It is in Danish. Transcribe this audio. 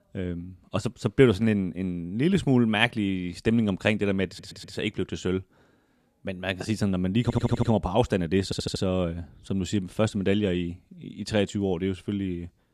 og så, så blev der sådan en, en lille smule mærkelig stemning omkring det der med, at det så ikke blev til søl. Men man kan sige sådan, at når man lige kommer på afstand af det, så som du siger, første medaljer i, i 23 år, det er jo selvfølgelig